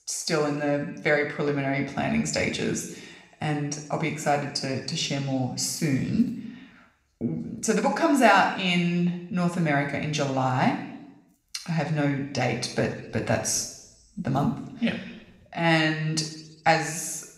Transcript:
still in the very preliminary planning stages, and I'll be excited to to share more soon. So, the book comes out in North America in July. I have no date, but but that's the month. Yeah. And as